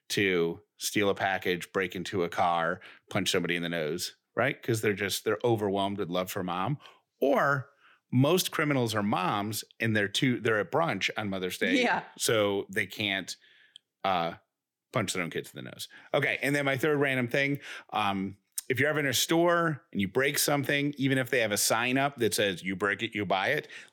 to steal a package break into a car punch somebody in the nose right because they're just they're overwhelmed with love for mom or most criminals are moms and they're too they're at brunch on mother's day yeah so they can't uh punch their own kids in the nose okay and then my third random thing um, if you're ever in a store and you break something even if they have a sign up that says you break it you buy it